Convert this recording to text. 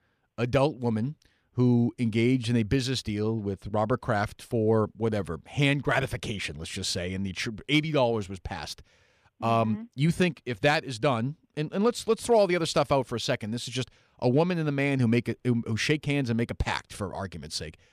adult woman who engaged in a business deal with Robert Kraft for whatever. hand gratification, let's just say, and the 80 dollars was passed. Mm-hmm. Um, you think if that is done, and, and let's let's throw all the other stuff out for a second. This is just a woman and a man who make a, who shake hands and make a pact, for argument's sake.